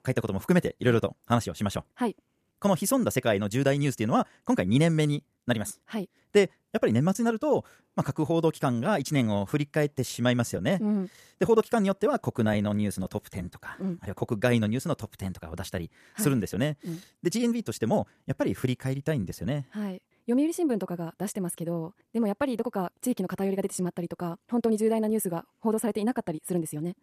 書いたことも含めていろいろと話をしましょうはいこの「潜んだ世界の重大ニュース」っていうのは今回2年目になります、はい、でやっぱり年末になるとまあ、各報道機関が1年を振り返ってしまいまいすよね、うん、で報道機関によっては国内のニュースのトップ10とか、うん、あるいは国外のニュースのトップ10とかを出したりするんですよね。はいうん、で GNB としてもやっぱり振り返り振返たいんですよね、はい、読売新聞とかが出してますけどでもやっぱりどこか地域の偏りが出てしまったりとか本当に重大なニュースが報道されていなかったりりすすするんでよよね